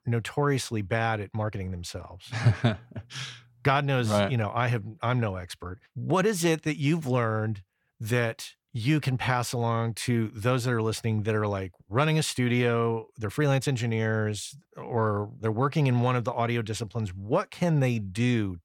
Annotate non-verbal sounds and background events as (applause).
notoriously bad at marketing themselves. (laughs) God knows, right. you know, I have I'm no expert. What is it that you've learned that you can pass along to those that are listening that are like running a studio, they're freelance engineers or they're working in one of the audio disciplines, what can they do